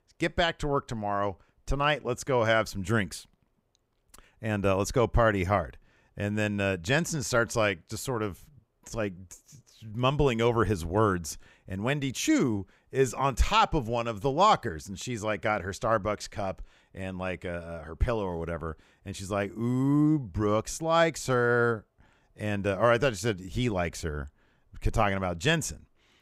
get back to work tomorrow tonight let's go have some drinks and uh, let's go party hard and then uh, Jensen starts like just sort of it's like t- t- t- mumbling over his words, and Wendy Chu is on top of one of the lockers, and she's like got her Starbucks cup and like uh, her pillow or whatever, and she's like, "Ooh, Brooks likes her," and uh, or I thought she said he likes her, talking about Jensen.